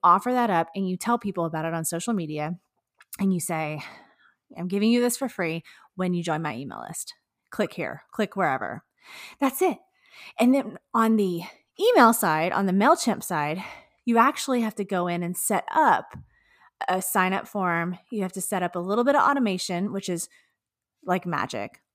offer that up and you tell people about it on social media and you say I'm giving you this for free when you join my email list. Click here, click wherever. That's it. And then on the email side, on the MailChimp side, you actually have to go in and set up a signup form. You have to set up a little bit of automation, which is like magic.